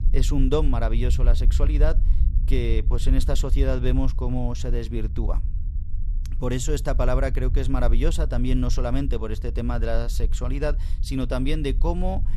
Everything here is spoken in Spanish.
Es un don maravilloso la sexualidad. Que pues en esta sociedad vemos cómo se desvirtúa. Por eso, esta palabra creo que es maravillosa, también no solamente por este tema de la sexualidad, sino también de cómo